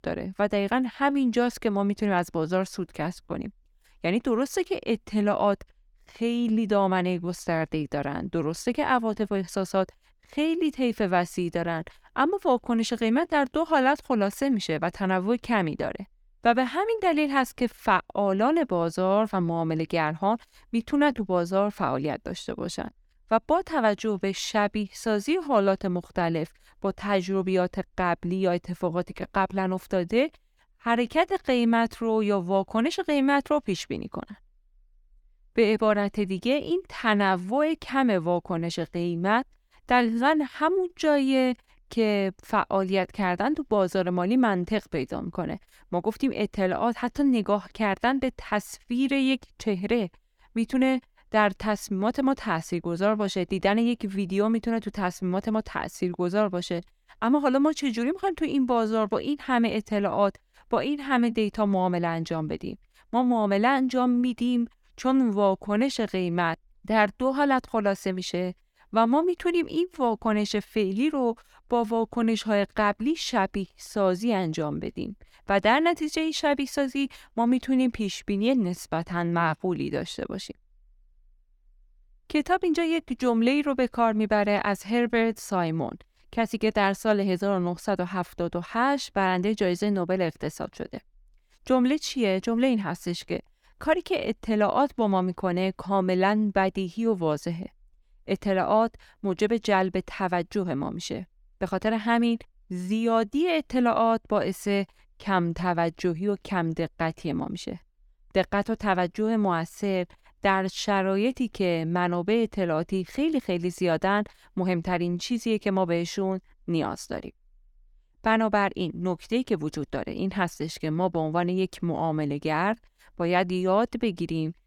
داره و دقیقا همین جاست که ما میتونیم از بازار سود کسب کنیم یعنی درسته که اطلاعات خیلی دامنه گسترده دارند، دارن درسته که عواطف و احساسات خیلی طیف وسیعی دارند اما واکنش قیمت در دو حالت خلاصه میشه و تنوع کمی داره و به همین دلیل هست که فعالان بازار و معامله گرها میتونن تو بازار فعالیت داشته باشن و با توجه به شبیه سازی حالات مختلف با تجربیات قبلی یا اتفاقاتی که قبلا افتاده حرکت قیمت رو یا واکنش قیمت رو پیش بینی به عبارت دیگه این تنوع کم واکنش قیمت در همون جایی که فعالیت کردن تو بازار مالی منطق پیدا میکنه. ما گفتیم اطلاعات حتی نگاه کردن به تصویر یک چهره میتونه در تصمیمات ما تأثیر گذار باشه دیدن یک ویدیو میتونه تو تصمیمات ما تأثیر گذار باشه اما حالا ما چجوری میخوایم تو این بازار با این همه اطلاعات با این همه دیتا معامله انجام بدیم ما معامله انجام میدیم چون واکنش قیمت در دو حالت خلاصه میشه و ما میتونیم این واکنش فعلی رو با واکنش های قبلی شبیه سازی انجام بدیم و در نتیجه این شبیه سازی ما میتونیم پیشبینی نسبتاً معقولی داشته باشیم. کتاب اینجا یک جمله رو به کار میبره از هربرت سایمون کسی که در سال 1978 برنده جایزه نوبل اقتصاد شده. جمله چیه؟ جمله این هستش که کاری که اطلاعات با ما میکنه کاملا بدیهی و واضحه. اطلاعات موجب جلب توجه ما میشه. به خاطر همین زیادی اطلاعات باعث کم توجهی و کم دقتی ما میشه. دقت و توجه موثر در شرایطی که منابع اطلاعاتی خیلی خیلی زیادن مهمترین چیزی که ما بهشون نیاز داریم. بنابراین نکتهی که وجود داره این هستش که ما به عنوان یک معاملگر باید یاد بگیریم